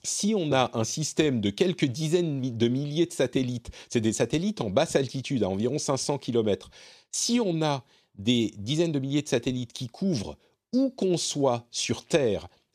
si on a un système de quelques dizaines de milliers de satellites, c'est des satellites en basse altitude à environ 500 km, si on a des dizaines de milliers de satellites qui couvrent où qu'on soit sur terre,